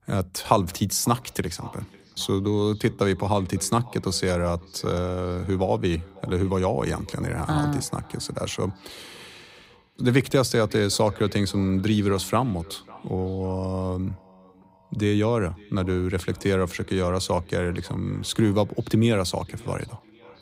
ett halvtidssnack till exempel. Så då tittar vi på halvtidssnacket och ser att eh, hur var vi, eller hur var jag egentligen i det här Aha. halvtidssnacket. Så där. Så, det viktigaste är att det är saker och ting som driver oss framåt. Och Det gör det när du reflekterar och försöker göra saker, liksom skruva, optimera saker för varje dag.